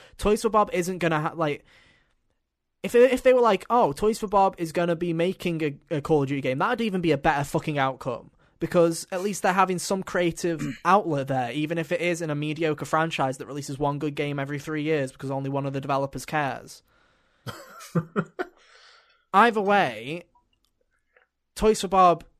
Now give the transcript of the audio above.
Toys for Bob isn't gonna ha- like. If it, if they were like, oh, Toys for Bob is gonna be making a, a Call of Duty game, that'd even be a better fucking outcome because at least they're having some creative outlet there, even if it is in a mediocre franchise that releases one good game every three years because only one of the developers cares. Either way, Toys for Bob